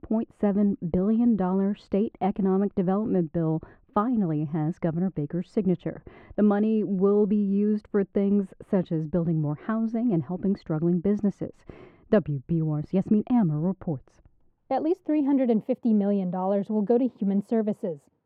$3.7 billion state economic development bill finally has Governor Baker's signature. The money will be used for things such as building more housing and helping struggling businesses. W.B. War's Yasmin Ammer reports. At least $350 million will go to human services,